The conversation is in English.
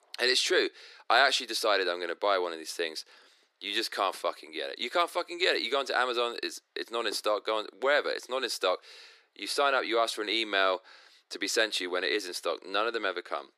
And it's true, I actually decided I'm going to buy one of these things. You just can't fucking get it. You can't fucking get it. You go onto Amazon, it's, it's not in stock, go on, wherever, it's not in stock. You sign up, you ask for an email to be sent to you when it is in stock. None of them ever come.